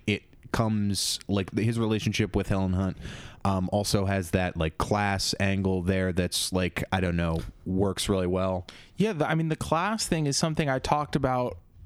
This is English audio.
it comes like his relationship with Helen Hunt um also has that like class angle there that's like I don't know works really well. Yeah, the, I mean the class thing is something I talked about